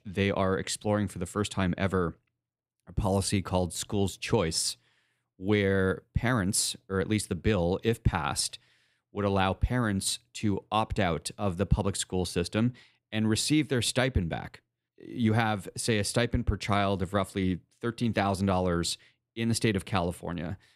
they are exploring for the first time ever a policy called Schools Choice, where parents, or at least the bill, if passed, would allow parents to opt out of the public school system and receive their stipend back. You have, say, a stipend per child of roughly $13,000 in the state of California.